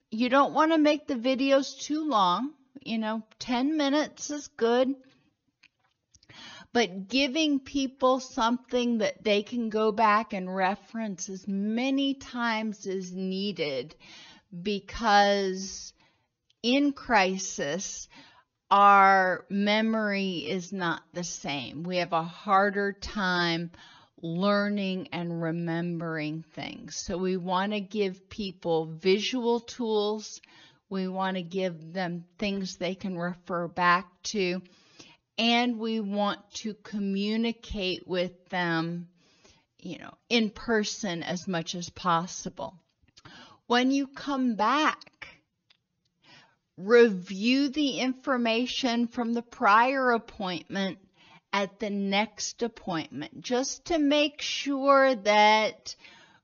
you don't want to make the videos too long, you know, 10 minutes is good but giving people something that they can go back and reference as many times as needed because in crisis our memory is not the same we have a harder time learning and remembering things so we want to give people visual tools we want to give them things they can refer back to and we want to communicate with them you know in person as much as possible when you come back review the information from the prior appointment at the next appointment just to make sure that